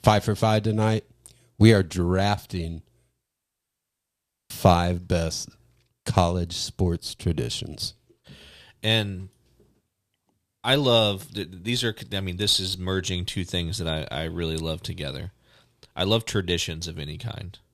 five for five tonight. We are drafting five best college sports traditions, and I love these are. I mean, this is merging two things that I, I really love together. I love traditions of any kind.